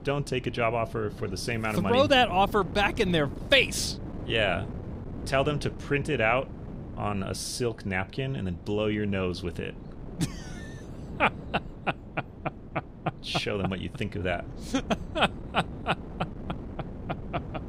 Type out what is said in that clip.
Don't take a job offer for the same amount Throw of money. Throw that offer back in their face. Yeah. Tell them to print it out on a silk napkin and then blow your nose with it. show them what you think of that.